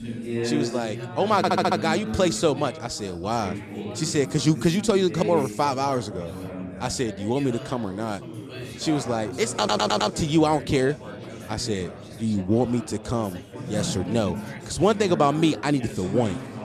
She was like, "Oh my god, you play so much." I said, "Why?" She said, "Cause you, cause you told you to come over five hours ago." I said, "Do you want me to come or not?" She was like, "It's up to you. I don't care." I said, "Do you want me to come? Yes or no?" Cause one thing about me, I need to feel wanted.